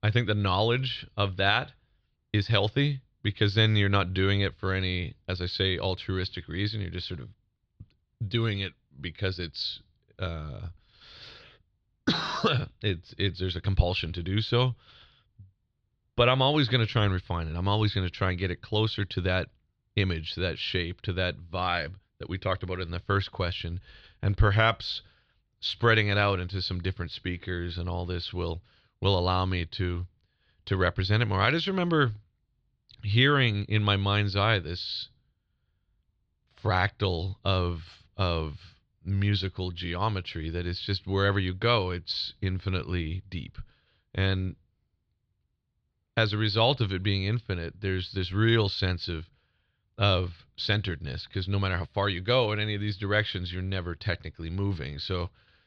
I think the knowledge of that is healthy because then you're not doing it for any, as I say, altruistic reason. You're just sort of doing it because it's uh, it's it's there's a compulsion to do so. But I'm always going to try and refine it. I'm always going to try and get it closer to that image, to that shape, to that vibe that we talked about in the first question, and perhaps spreading it out into some different speakers and all this will will allow me to to represent it more. I just remember hearing in my mind's eye this fractal of of musical geometry that it's just wherever you go, it's infinitely deep. And as a result of it being infinite, there's this real sense of of centeredness, because no matter how far you go in any of these directions, you're never technically moving. So